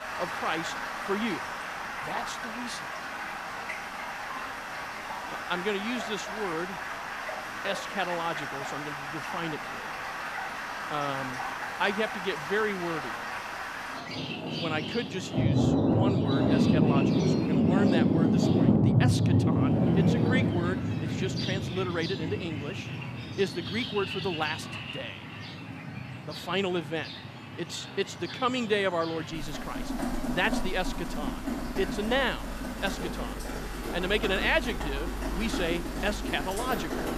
of Christ for you. That's the reset. I'm going to use this word, eschatological, so I'm going to define it for you. Um, I have to get very wordy. When I could just use one word, eschatological. So we're going to learn that word this morning. The eschaton, it's a Greek word, it's just transliterated into English, is the Greek word for the last day, the final event. It's, it's the coming day of our Lord Jesus Christ. That's the eschaton. It's a noun, eschaton. And to make it an adjective, we say eschatological.